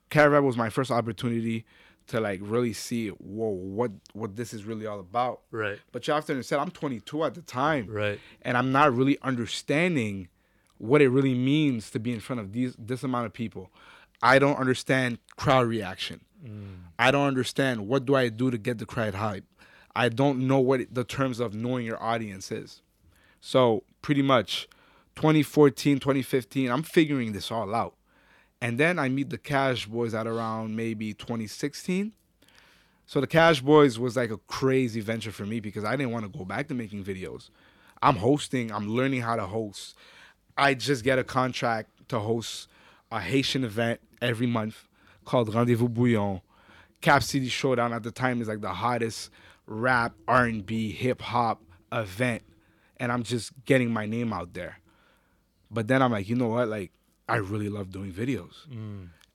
Cara vibe was my first opportunity to like really see whoa what, what this is really all about. Right. But you often said I'm 22 at the time. Right. And I'm not really understanding what it really means to be in front of these this amount of people. I don't understand crowd reaction. Mm. I don't understand what do I do to get the crowd hype. I don't know what it, the terms of knowing your audience is. So pretty much. 2014, 2015, I'm figuring this all out. And then I meet the Cash Boys at around maybe 2016. So the Cash Boys was like a crazy venture for me because I didn't want to go back to making videos. I'm hosting, I'm learning how to host. I just get a contract to host a Haitian event every month called Rendezvous Bouillon. Cap City Showdown at the time is like the hottest rap, R and B, hip hop event. And I'm just getting my name out there. But then I'm like, you know what? Like, I really love doing videos. Mm.